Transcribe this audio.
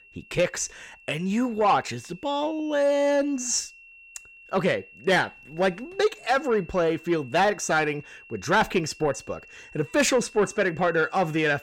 He kicks, and you watch as the ball lands. Okay, yeah, like make every play feel that exciting with DraftKings Sportsbook, an official sports betting partner of the